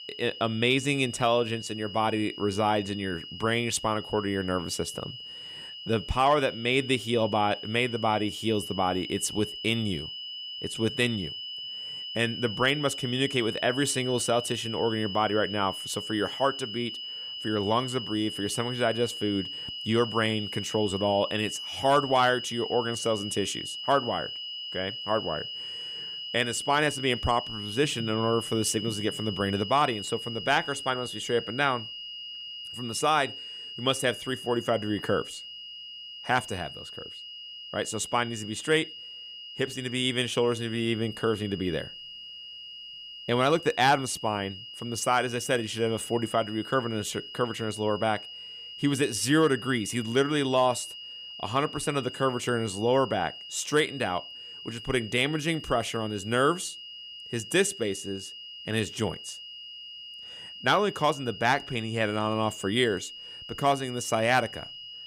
amazing intelligence in your body resides in your brain, your spinal cord, or your nervous system. The power that made the bot made the body heals the body. It's within you, it's within you, and the brain must communicate with every single cell, tissue, and organ in your body right now. So, for your heart to beat, for your lungs to breathe, for your stomach to digest food, your brain controls it all, and it's hardwired to your organ cells and tissues. Hardwired, okay, hardwired, and the spine has to be in proper position in order for the signals to get from the brain to the body. And so, from the back, our spine must be straight up and down. From the side, we must have three forty-five degree curves. Have to have those curves, right? So, spine needs to be straight, hips need to be even, shoulders need to be even, curves need to be there. And when I looked at Adam's spine from the side, as I said, he should have a 45 degree in curvature in his lower back. He was at zero degrees. He literally lost 100% of the curvature in his lower back, straightened out, which is putting damaging pressure on his nerves, his disc spaces, and his joints. Not only causing the back pain he had on and off for years, but causing the sciatica.